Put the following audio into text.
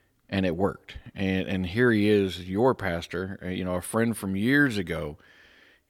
and it worked. And and here he is your pastor, you know, a friend from years ago